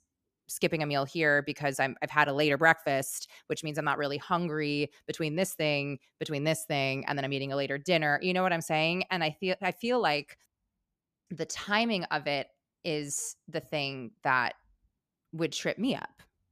Skipping a meal here because I'm, I've had a later breakfast, which means I'm not really hungry. Between this thing, between this thing, and then I'm eating a later dinner. You know what I'm saying? And I feel I feel like the timing of it is the thing that would trip me up